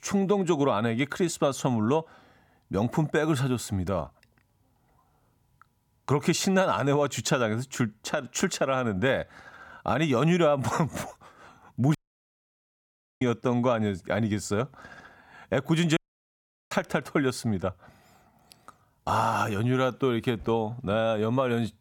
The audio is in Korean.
충동적으로 아내에게 크리스마스 선물로 명품 백을 사줬습니다. 그렇게 신난 아내와 주차장에서 출차, 출차를 하는데, 아니, 연휴를 뭐, 뭐, 무료, 중이었던 거 아니, 아니겠어요? 에, 네, 굳이 이제 탈탈 털렸습니다. 아, 연휴라 또 이렇게 또나 네, 연말 연시